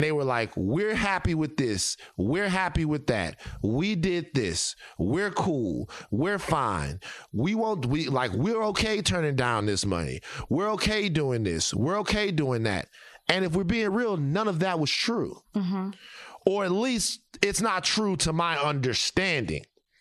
they were like, we're happy with this. We're happy with that. We did this we're cool we're fine we won't we like we're okay turning down this money we're okay doing this we're okay doing that and if we're being real none of that was true mm-hmm. or at least it's not true to my understanding